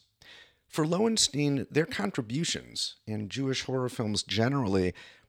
For Lowenstein, their contributions in Jewish horror films generally